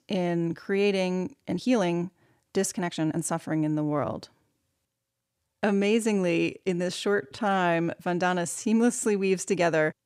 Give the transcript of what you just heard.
in creating and healing disconnection and suffering in the world. Amazingly, in this short time, Vandana seamlessly weaves together